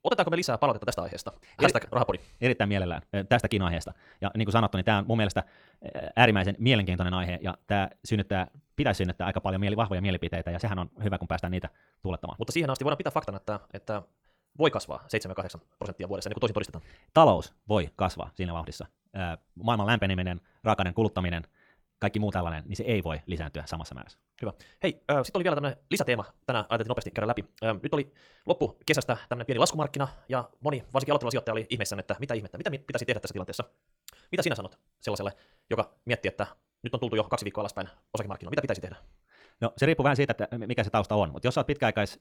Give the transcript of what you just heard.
otetaanko me lisää palautetta tästä aiheesta? Hashtag rahapodi. Erittäin mielellään tästäkin aiheesta. Ja niin kuin sanottu, niin tämä on mun mielestä äärimmäisen mielenkiintoinen aihe, ja tämä Synnyttää, pitäisi synnyttää aika paljon mieli, vahvoja mielipiteitä, ja sehän on hyvä, kun päästään niitä tuulettamaan. Mutta siihen asti voidaan pitää faktana, että, että voi kasvaa 7-8 prosenttia vuodessa, Niin kuin toisin todistetaan. Talous voi kasvaa siinä vauhdissa. Maailman lämpeneminen, raakainen kuluttaminen, kaikki muu tällainen, niin se ei voi lisääntyä samassa määrässä. Hyvä. Hei, sitten oli vielä tämmöinen lisäteema tänään, ajateltiin nopeasti käydä läpi. Nyt oli kesästä tämmöinen pieni laskumarkkina ja moni, varsinkin aloitteleva sijoittaja, oli ihmeissään, että mitä ihmettä, mitä pitäisi tehdä tässä tilanteessa? Mitä sinä sanot sellaiselle, joka miettii, että nyt on tultu jo kaksi viikkoa alaspäin osakemarkkinoilla, mitä pitäisi tehdä? No se riippuu vähän siitä, että mikä se tausta on, mutta jos sä oot pitkäaikais